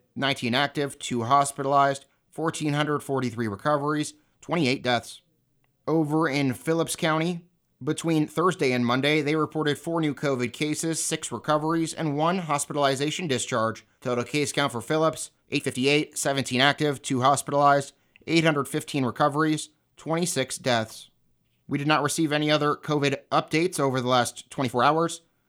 19 active, 2 hospitalized, 1,443 recoveries, 28 deaths. Over in Phillips County, between Thursday and Monday, they reported 4 new COVID cases, 6 recoveries, and 1 hospitalization discharge. Total case count for Phillips, 858, 17 active, 2 hospitalized, 815 recoveries, 26 deaths. We did not receive any other COVID updates over the last 24 hours,